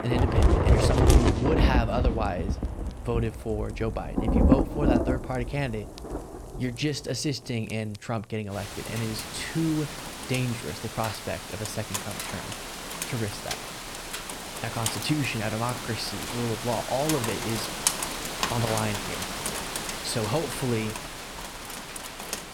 an independent and you're someone who would have otherwise Voted for Joe Biden. If you vote for that third party candidate, you're just assisting in Trump getting elected. And it is too dangerous, the prospect of a second Trump term, to risk that. Our Constitution, our democracy, rule of law, all of it is on the line here. So hopefully,